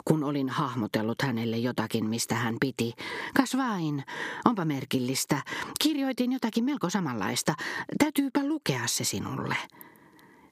kun olin hahmotellut hänelle jotakin, mistä hän piti. Kasvain, onpa merkillistä, kirjoitin jotakin melko samanlaista, täytyypä lukea se sinulle.